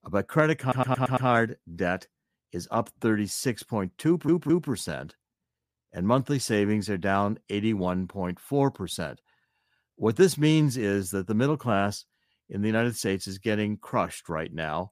uh, but credit card debt is up 36.2% and monthly savings are down 81.4%. What this means is that the middle class in the United States is getting crushed right now